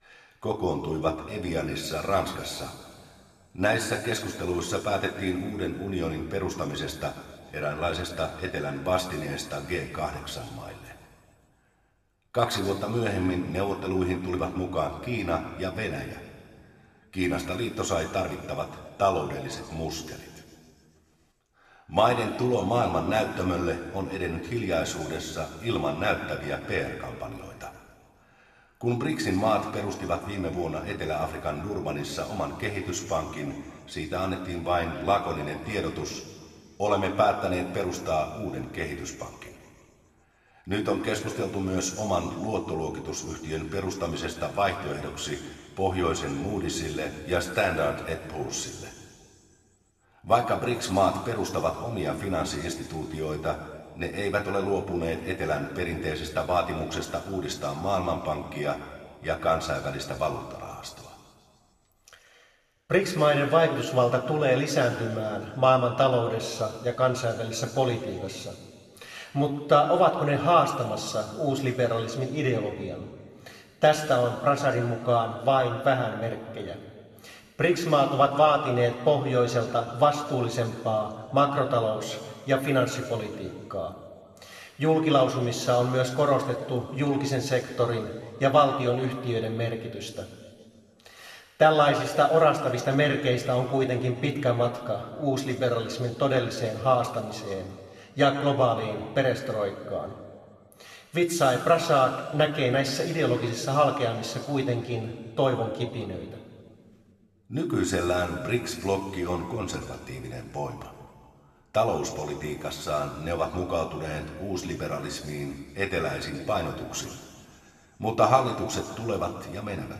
kokoontuivat Evianissa Ranskassa. Näissä keskusteluissa päätettiin uuden unionin perustamisesta eräänlaisesta etelän vastineesta G8-maille. Kaksi vuotta myöhemmin neuvotteluihin tulivat mukaan Kiina ja Venäjä. Kiinasta liitto sai tarvittavat taloudelliset muskelit. Maiden tulo maailman näyttämölle on edennyt hiljaisuudessa ilman näyttäviä PR-kampanjoita. Kun Brixin maat perustivat viime vuonna Etelä-Afrikan Durbanissa oman kehityspankin, siitä annettiin vain lakoninen tiedotus, olemme päättäneet perustaa uuden kehityspankin. Nyt on keskusteltu myös oman luottoluokitusyhtiön perustamisesta vaihtoehdoksi pohjoisen Moodisille ja Standard Poor'sille. Vaikka BRICS-maat perustavat omia finanssiinstituutioita, ne eivät ole luopuneet etelän perinteisestä vaatimuksesta uudistaa maailmanpankkia ja kansainvälistä valuuttarahastoa. BRICS-maiden vaikutusvalta tulee lisääntymään maailman taloudessa ja kansainvälisessä politiikassa, mutta ovatko ne haastamassa uusliberalismin ideologian? Tästä on Prasadin mukaan vain vähän merkkejä. Priksmaat ovat vaatineet pohjoiselta vastuullisempaa makrotalous- ja finanssipolitiikkaa. Julkilausumissa on myös korostettu julkisen sektorin ja valtion yhtiöiden merkitystä. Tällaisista orastavista merkeistä on kuitenkin pitkä matka uusliberalismin todelliseen haastamiseen ja globaaliin perestroikkaan. Vitsai Prasad näkee näissä ideologisissa halkeamissa kuitenkin toivon kipinöitä. Nykyisellään BRICS-blokki on konservatiivinen voima. Talouspolitiikassaan ne ovat mukautuneet uusliberalismiin eteläisin painotuksin. Mutta hallitukset tulevat ja